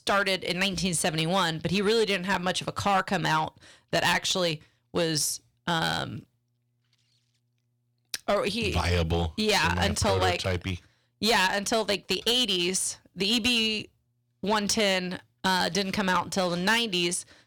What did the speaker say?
in nineteen seventy one, but he really didn't have much of a car come out that actually was um or he, viable. Yeah until, like, yeah, until like the eighties. The E B one ten uh, didn't come out until the 90s